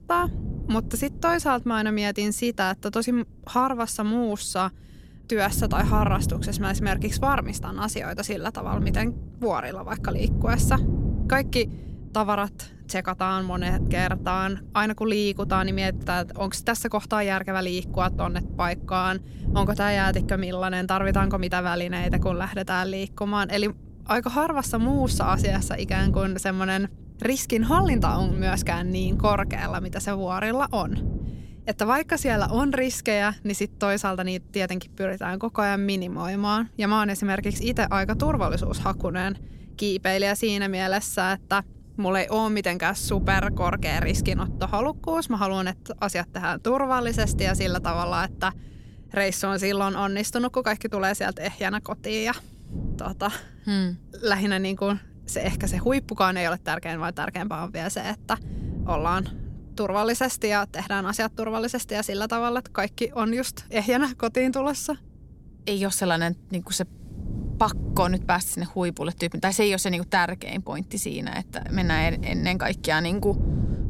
Mutta sitten toisaalta mä aina mietin sitä, että tosi harvassa muussa työssä tai harrastuksessa mä esimerkiksi varmistan asioita sillä tavalla, miten vuorilla vaikka liikkuessa. Kaikki tavarat, tsekataan monet kertaan. Aina kun liikutaan, niin mietitään, onko tässä kohtaa järkevä liikkua tonne paikkaan. Onko tämä jäätikkö millainen, tarvitaanko mitä välineitä, kun lähdetään liikkumaan. Eli aika harvassa muussa asiassa ikään kuin semmonen riskin hallinta on myöskään niin korkealla, mitä se vuorilla on. Että vaikka siellä on riskejä, niin sitten toisaalta niitä tietenkin pyritään koko ajan minimoimaan. Ja mä oon esimerkiksi itse aika turvallisuushakunen kiipeilijä siinä mielessä, että Mulla ei ole mitenkään riskinotto riskinottohalukkuus. Mä haluan, että asiat tehdään turvallisesti ja sillä tavalla, että reissu on silloin onnistunut, kun kaikki tulee sieltä ehjänä kotiin. Ja, tota, hmm. Lähinnä niin kuin se ehkä se huippukaan ei ole tärkein vaan tärkeämpää on vielä se, että ollaan turvallisesti ja tehdään asiat turvallisesti ja sillä tavalla, että kaikki on just ehjänä kotiin tulossa. Ei ole sellainen niin kuin se kun nyt päästä sinne huipulle tyypin. tai se ei ole se niinku tärkein pointti siinä, että mennään ennen kaikkea niinku